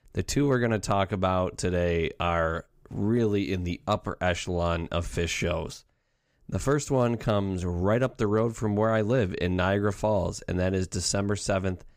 the two we're going to talk about today are really in the upper echelon of fish shows. The first one comes right up the road from where I live in Niagara Falls, and that is December 7th,